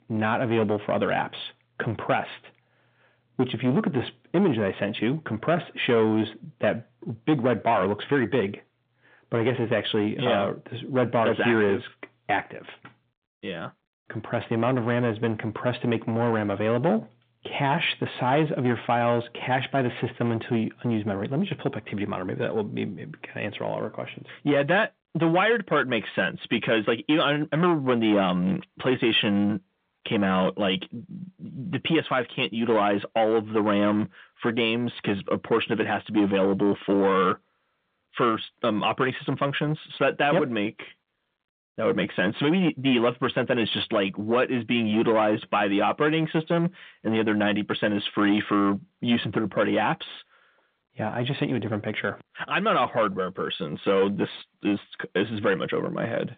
not available for other apps. Compressed. Which, if you look at this image that I sent you, compressed shows that big red bar looks very big, but I guess it's actually yeah. uh, this red bar that's here active. is active. Yeah. Compress the amount of RAM that has been compressed to make more RAM available. Cache the size of your files, cache by the system until you unused memory. Let me just pull up activity monitor, maybe that will be, maybe can kind of answer all of our questions. Yeah, that the wired part makes sense because like even I remember when the um, PlayStation came out like the PS5 can't utilize all of the RAM for games cuz a portion of it has to be available for for um operating system functions. So that that yep. would make that would make sense. So maybe the eleven the percent then is just like what is being utilized by the operating system, and the other ninety percent is free for use in third-party apps. Yeah, I just sent you a different picture. I'm not a hardware person, so this is this is very much over my head.